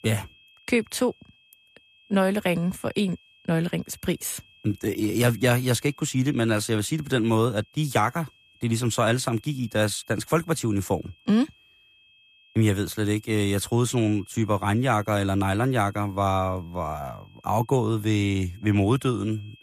Ja. Yeah. Køb to nøgleringe for en nøgleringspris. Jeg, jeg, jeg, skal ikke kunne sige det, men altså, jeg vil sige det på den måde, at de jakker, de ligesom så alle sammen gik i deres dansk folkpartiuniform. Mm. Jamen jeg ved slet ikke. Jeg troede sådan nogle typer regnjakker eller nylonjakker var, var afgået ved, ved modedøden